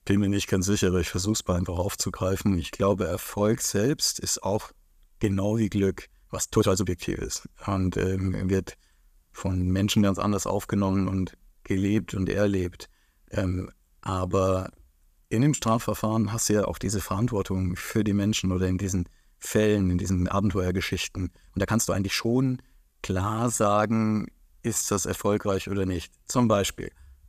bin mir nicht ganz sicher, aber ich versuche es mal einfach aufzugreifen. Ich glaube, Erfolg selbst ist auch genau wie Glück, was total subjektiv ist. Und ähm, wird von Menschen ganz anders aufgenommen und gelebt und erlebt. Ähm, aber in dem Strafverfahren hast du ja auch diese Verantwortung für die Menschen oder in diesen. Fällen in diesen Abenteuergeschichten. Und da kannst du eigentlich schon klar sagen, ist das erfolgreich oder nicht. Zum Beispiel